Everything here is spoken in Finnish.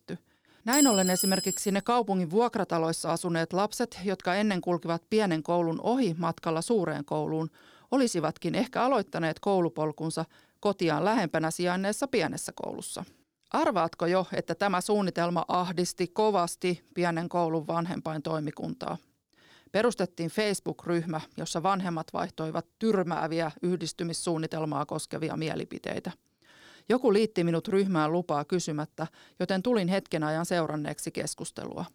Näin ollen esimerkiksi ne kaupungin vuokrataloissa asuneet lapset, jotka ennen kulkivat pienen koulun ohi matkalla suureen kouluun, olisivatkin ehkä aloittaneet koulupolkunsa kotiaan lähempänä sijainneessa pienessä koulussa. Arvaatko jo, että tämä suunnitelma ahdisti kovasti pienen koulun vanhempain toimikuntaa? Perustettiin Facebook-ryhmä, jossa vanhemmat vaihtoivat tyrmäviä yhdistymissuunnitelmaa koskevia mielipiteitä. Joku liitti minut ryhmään lupaa kysymättä, joten tulin hetken ajan seuranneeksi keskustelua.